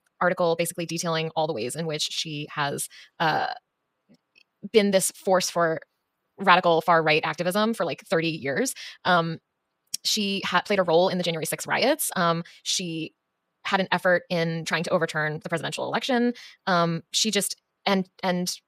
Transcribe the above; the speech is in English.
article basically detailing all the ways in which she has uh, been this force for radical far right activism for like 30 years um she had played a role in the January 6th riots um she had an effort in trying to overturn the presidential election um she just and and